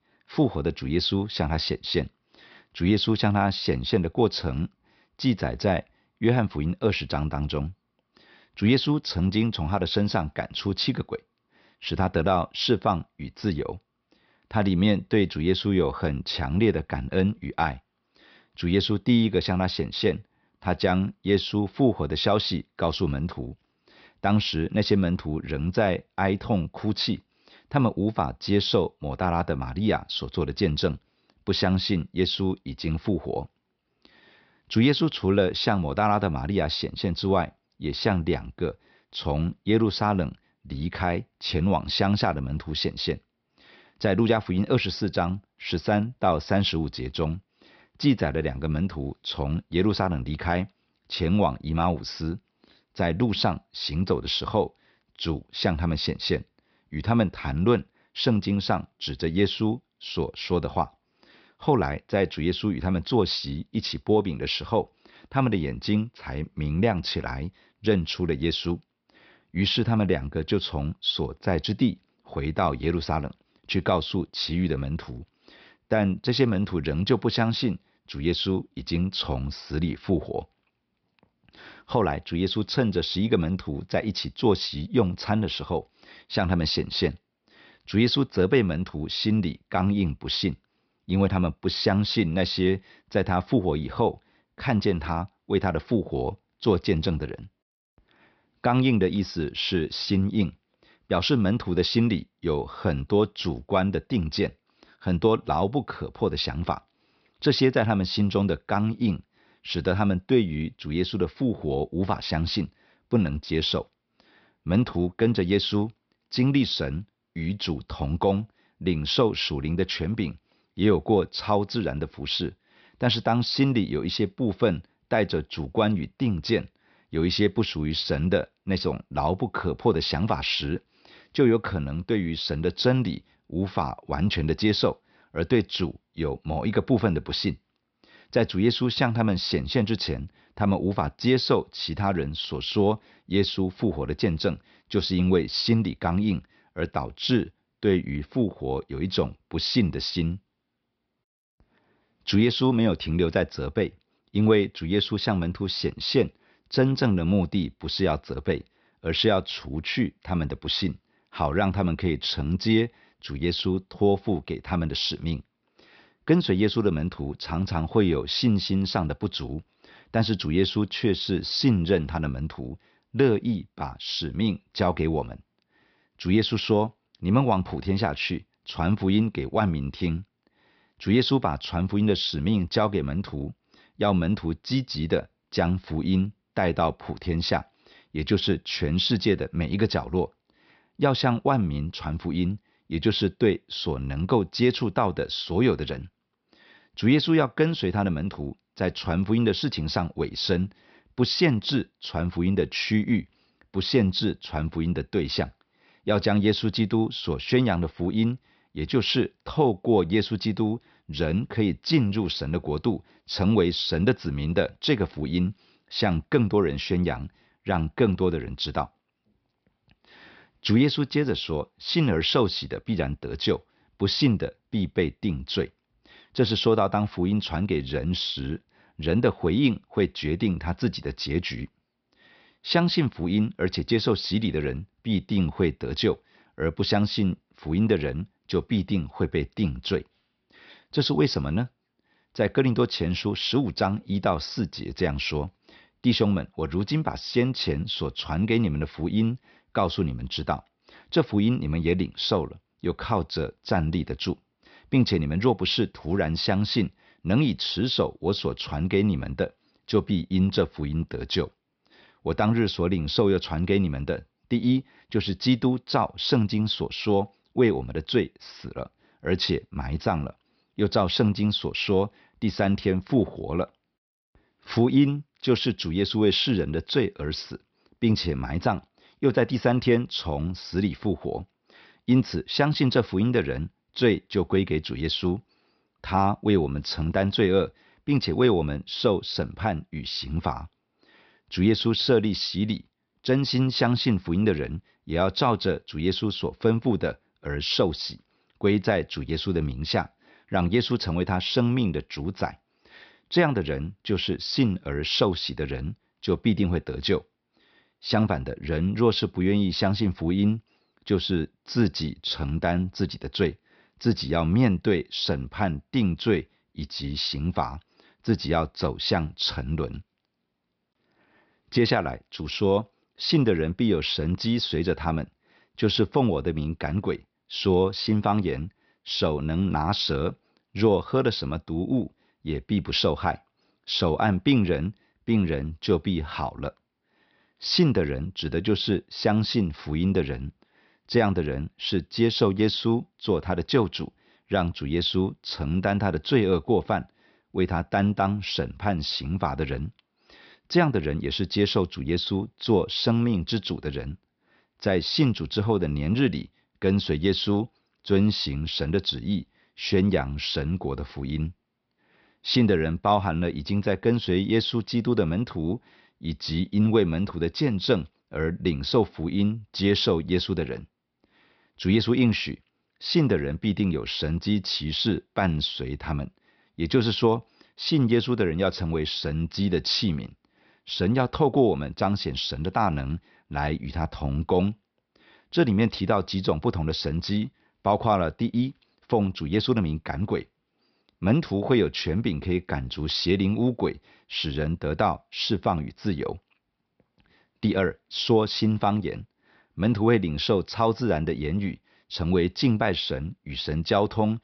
，复活的主耶稣向她显现。主耶稣向她显现的过程记载在约翰福音二十章当中。主耶稣曾经从她的身上赶出七个鬼，使她得到释放与自由。她里面对主耶稣有很强烈的感恩与爱。主耶稣第一个向他显现，他将耶稣复活的消息告诉门徒。当时那些门徒仍在哀痛哭泣，他们无法接受某大拉的玛利亚所做的见证，不相信耶稣已经复活。主耶稣除了向某大拉的玛利亚显现之外，也向两个从耶路撒冷离开前往乡下的门徒显现，在路加福音二十四章十三到三十五节中。记载了两个门徒从耶路撒冷离开，前往以马乌斯，在路上行走的时候，主向他们显现，与他们谈论圣经上指着耶稣所说的话。后来，在主耶稣与他们坐席一起剥饼的时候，他们的眼睛才明亮起来，认出了耶稣。于是他们两个就从所在之地回到耶路撒冷，去告诉其余的门徒，但这些门徒仍旧不相信。主耶稣已经从死里复活。后来，主耶稣趁着十一个门徒在一起坐席用餐的时候，向他们显现。主耶稣责备门徒心里刚硬不信，因为他们不相信那些在他复活以后看见他为他的复活做见证的人。刚硬的意思是心硬，表示门徒的心里有很多主观的定见，很多牢不可破的想法。这些在他们心中的刚硬，使得他们对于主耶稣的复活无法相信，不能接受。门徒跟着耶稣经历神与主同工，领受属灵的权柄，也有过超自然的服饰但是，当心里有一些部分带着主观与定见，有一些不属于神的那种牢不可破的想法时，就有可能对于神的真理无法完全的接受。而对主有某一个部分的不信，在主耶稣向他们显现之前，他们无法接受其他人所说耶稣复活的见证，就是因为心理刚硬，而导致对于复活有一种不信的心。主耶稣没有停留在责备，因为主耶稣向门徒显现，真正的目的不是要责备，而是要除去他们的不信，好让他们可以承接。主耶稣托付给他们的使命，跟随耶稣的门徒常常会有信心上的不足，但是主耶稣却是信任他的门徒，乐意把使命交给我们。主耶稣说：“你们往普天下去，传福音给万民听。”主耶稣把传福音的使命交给门徒，要门徒积极的将福音带到普天下，也就是全世界的每一个角落，要向万民传福音。也就是对所能够接触到的所有的人，主耶稣要跟随他的门徒，在传福音的事情上委身，不限制传福音的区域，不限制传福音的对象，要将耶稣基督所宣扬的福音，也就是透过耶稣基督人可以进入神的国度，成为神的子民的这个福音，向更多人宣扬，让更多的人知道。主耶稣接着说：“信而受喜的必然得救，不信的必被定罪。”这是说到当福音传给人时，人的回应会决定他自己的结局。相信福音而且接受洗礼的人必定会得救，而不相信福音的人就必定会被定罪。这是为什么呢？在哥林多前书十五章一到四节这样说：“弟兄们，我如今把先前所传给你们的福音。”告诉你们知道，这福音你们也领受了，又靠着站立得住，并且你们若不是突然相信，能以持守我所传给你们的，就必因这福音得救。我当日所领受又传给你们的，第一就是基督照圣经所说为我们的罪死了，而且埋葬了，又照圣经所说第三天复活了。福音就是主耶稣为世人的罪而死，并且埋葬。又在第三天从死里复活，因此相信这福音的人，罪就归给主耶稣，他为我们承担罪恶，并且为我们受审判与刑罚。主耶稣设立洗礼，真心相信福音的人，也要照着主耶稣所吩咐的而受洗，归在主耶稣的名下，让耶稣成为他生命的主宰。这样的人就是信而受洗的人，就必定会得救。相反的，人若是不愿意相信福音，就是自己承担自己的罪，自己要面对审判、定罪以及刑罚，自己要走向沉沦。接下来，主说：信的人必有神机随着他们，就是奉我的名赶鬼，说新方言，手能拿蛇，若喝了什么毒物，也必不受害。手按病人，病人就必好了。信的人，指的就是相信福音的人。这样的人是接受耶稣做他的救主，让主耶稣承担他的罪恶过犯，为他担当审判刑,刑罚的人。这样的人也是接受主耶稣做生命之主的人，在信主之后的年日里，跟随耶稣，遵行神的旨意，宣扬神国的福音。信的人包含了已经在跟随耶稣基督的门徒。以及因为门徒的见证而领受福音、接受耶稣的人，主耶稣应许，信的人必定有神机骑士伴随他们。也就是说，信耶稣的人要成为神机的器皿，神要透过我们彰显神的大能，来与他同工。这里面提到几种不同的神机，包括了第一，奉主耶稣的名赶鬼。门徒会有权柄可以赶逐邪灵污鬼，使人得到释放与自由。第二，说新方言，门徒会领受超自然的言语，成为敬拜神与神交通